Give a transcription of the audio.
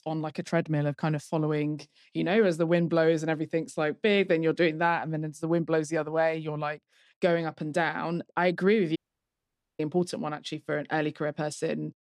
on like a treadmill of kind of following, you know, as the wind blows and everything's like big, then you're doing that. And then as the wind blows the other way, you're like, going up and down. I agree with you really important one actually for an early career person